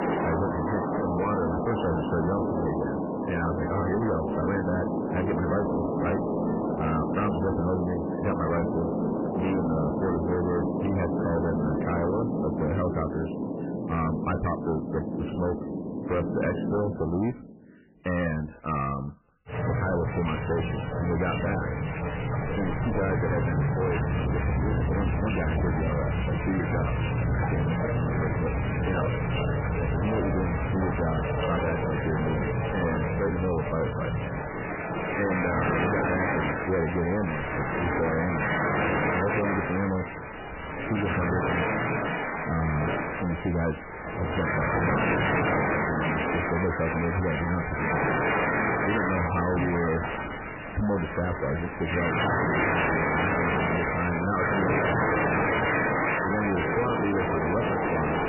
I went to drink some water and my first sergeant started yelling for me again. And I was like, oh, here we go. So I ran back, I had to get my rifle, right? Uh, rounds were ripping over me. I got my rifle me and the ford observer he had called in the kiowa like the helicopters um, i popped the, the, the smoke for us to exville to leave and um, the kiowas came on station and we got back and these two guys that had been deployed in a different unit one, one guy i did yell at like do your job i think i might have said some other words but you know i said you know what you're doing do your job stop acting like you're a newbie and right in the middle of a firefight and uh, we got back, and we had to get ammo, like refill our ammo. And I was like, okay, I'm going to get some ammo. Who's going to come with me? Um, and these two guys, like, jumped up. Like, yeah, we'll come, we'll come. And they, they said, look, Sergeant Mills, we got to be honest with you. Like, we didn't know how you were promoted to staff sergeant because you're always nice, you're happy, you're laughing, you're having a good time. You're not like any other staff sergeant we've ever met. And then when you're the squad leader for the weapons squad,